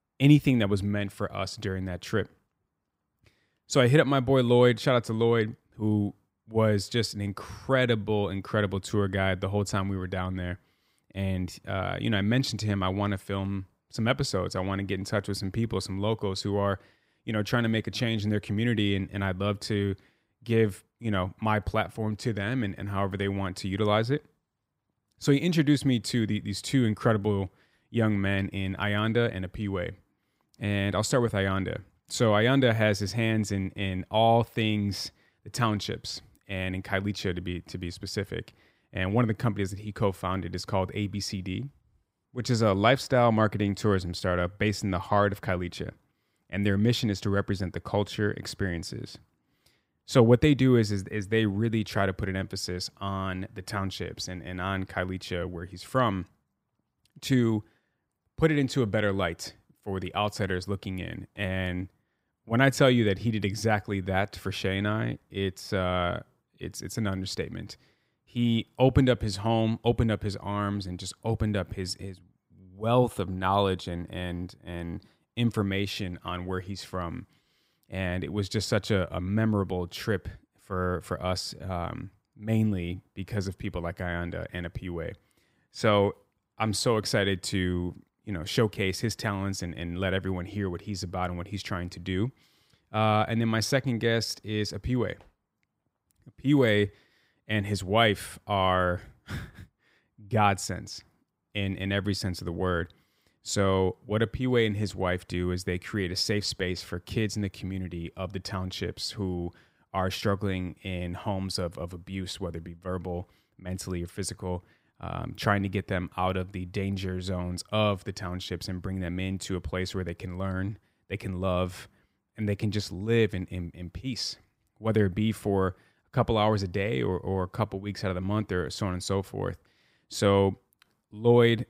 Anything that was meant for us during that trip. So I hit up my boy Lloyd, shout out to Lloyd, who was just an incredible, incredible tour guide the whole time we were down there. And, uh, you know, I mentioned to him, I want to film some episodes. I want to get in touch with some people, some locals who are, you know, trying to make a change in their community. And, and I'd love to give, you know, my platform to them and, and however they want to utilize it. So he introduced me to the, these two incredible young men in Ayanda and Way. And I'll start with Ayanda. So, Ayanda has his hands in, in all things the townships and in Kailicha, to be, to be specific. And one of the companies that he co founded is called ABCD, which is a lifestyle marketing tourism startup based in the heart of Kailicha. And their mission is to represent the culture experiences. So, what they do is, is, is they really try to put an emphasis on the townships and, and on Kailicha, where he's from, to put it into a better light. For the outsiders looking in, and when I tell you that he did exactly that for Shay and I, it's uh, it's it's an understatement. He opened up his home, opened up his arms, and just opened up his his wealth of knowledge and and, and information on where he's from, and it was just such a, a memorable trip for for us, um, mainly because of people like Ayanda and A P So I'm so excited to. You know, showcase his talents and, and let everyone hear what he's about and what he's trying to do. Uh, and then my second guest is a A and his wife are godsend in in every sense of the word. So what a and his wife do is they create a safe space for kids in the community of the townships who are struggling in homes of of abuse, whether it be verbal, mentally, or physical. Um, trying to get them out of the danger zones of the townships and bring them into a place where they can learn they can love and they can just live in, in, in peace whether it be for a couple hours a day or, or a couple weeks out of the month or so on and so forth so lloyd